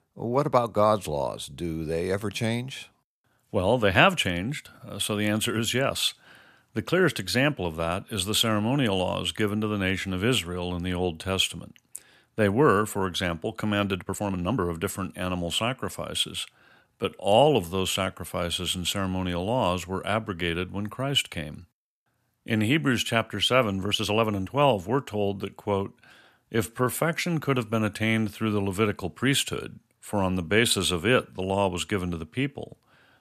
What about God's laws? Do they ever change? Well, they have changed, so the answer is yes. The clearest example of that is the ceremonial laws given to the nation of Israel in the Old Testament. They were, for example, commanded to perform a number of different animal sacrifices, but all of those sacrifices and ceremonial laws were abrogated when Christ came. In Hebrews chapter 7 verses 11 and 12, we're told that, quote, if perfection could have been attained through the Levitical priesthood, for on the basis of it the law was given to the people,